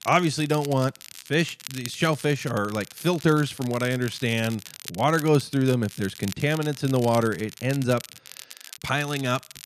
obviously don't want, Fish, these shellfish are like filters, from what I understand. Water goes through them. If there's contaminants in the water, it ends up piling up